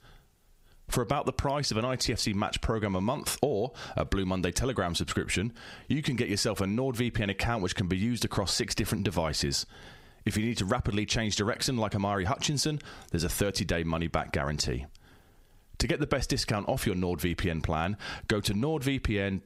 For about the price of an ITFC match program a month or a Blue Monday Telegram subscription, you can get yourself a NordVPN account which can be used across six different devices. If you need to rapidly change direction like Amari Hutchinson, there's a 30 day money back guarantee. To get the best discount off your NordVPN plan, go to